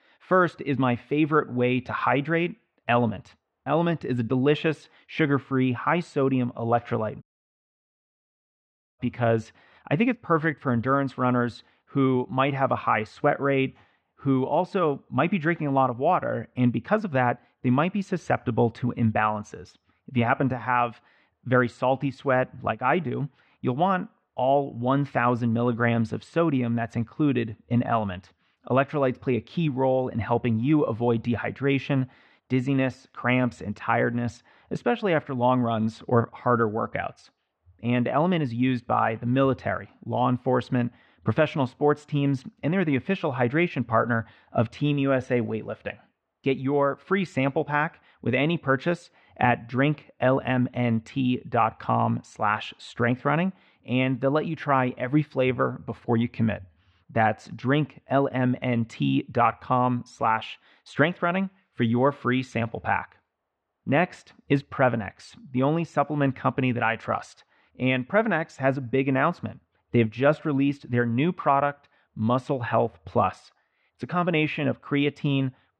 First is my favorite way to hydrate Element. Element is a delicious, sugar free, high sodium electrolyte mix. because I think it's perfect for endurance runners who might have a high sweat rate, who also might be drinking a lot of water. And because of that, they might be susceptible to imbalances. If you happen to have very salty sweat, like I do, you'll want all 1,000 milligrams of sodium that's included in Element. Electrolytes play a key role in helping you avoid dehydration, dizziness, cramps, and tiredness, especially after long runs or harder workouts. And Element is used by the military, law enforcement, professional sports teams, and they're the official hydration partner of Team USA weightlifting. Get your free sample pack with any purchase at drinklmnt.com slash strengthrunning, and they'll let you try every flavor before you commit that's drinklmnt.com/strengthrunning slash for your free sample pack. Next is Prevenex, the only supplement company that I trust, and Prevenex has a big announcement. They've just released their new product Muscle Health Plus. It's a combination of creatine,